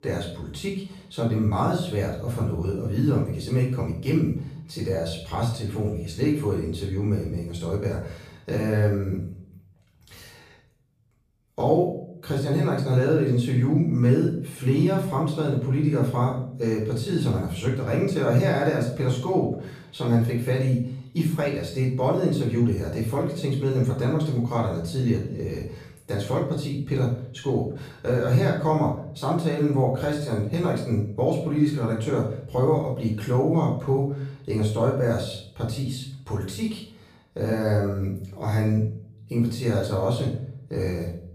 deres politik, så det er meget svært at få noget at vide om. Vi kan simpelthen ikke komme igennem til deres telefon. Vi kan slet ikke få et interview med, med Inger Støjbær. Øhm. Og Christian Henriksen har lavet et interview med flere fremtrædende politikere fra øh, partiet, som han har forsøgt at ringe til. Og her er det altså Peter Skåb, som han fik fat i i fredags. Det er et båndet interview, det her. Det er Folketingsmedlem for Danmarksdemokraterne, tidligere øh, Dansk Folkeparti, Peter Skåb. Uh, og her kommer samtalen, hvor Christian Henriksen, vores politiske redaktør, prøver at blive klogere på Inger Støjbergs partis politik. Uh, og han inviterer altså også uh,